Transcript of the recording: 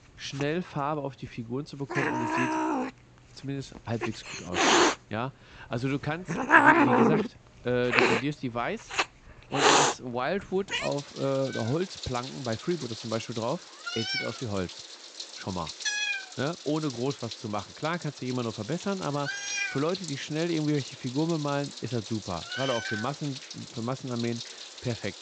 schnell Farbe auf die Figuren zu bekommen und es sieht zumindest halbwegs gut aus. Ja. Also du kannst, wie, wie gesagt, äh, du grundierst die Weiß und machst Wildwood auf äh, Holzplanken bei Freebooters zum Beispiel drauf. Ey, es sieht aus wie Holz. Schau mal. Ne, ohne groß was zu machen. Klar, kann sich ja immer noch verbessern, aber für Leute, die schnell irgendwelche Figuren bemalen, ist das super. Gerade auch für, Massen, für Massenarmeen perfekt.